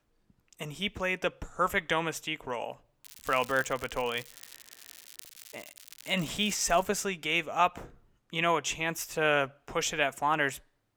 And he played the perfect domestique role for Alberto Batoli. And he selfishly gave up, you know, a chance to push it at Flanders